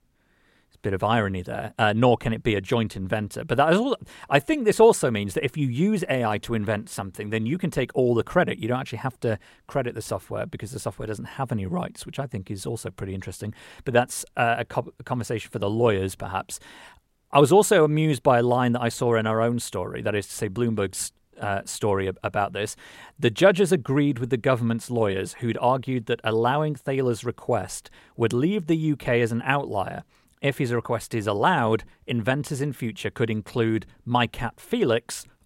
Bit of irony there, uh, nor can it be a joint inventor. But that is also, I think this also means that if you use AI to invent something, then you can take all the credit. You don't actually have to credit the software because the software doesn't have any rights, which I think is also pretty interesting. But that's uh, a, co- a conversation for the lawyers, perhaps. I was also amused by a line that I saw in our own story, that is to say, Bloomberg's uh, story about this. The judges agreed with the government's lawyers who'd argued that allowing Thaler's request would leave the UK as an outlier. If his request is allowed, inventors in future could include my cat Felix